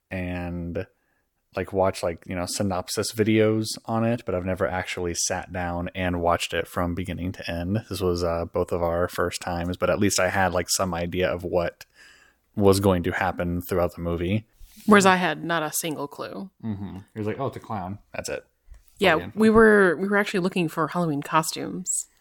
and like watch like you know synopsis videos on it but i've never actually sat down and watched it from beginning to end this was uh both of our first times but at least i had like some idea of what was going to happen throughout the movie whereas i had not a single clue He mm-hmm. was like oh it's a clown that's it Funny. yeah we were we were actually looking for halloween costumes